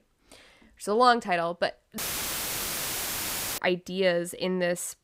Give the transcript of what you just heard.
which is a long title but ideas in this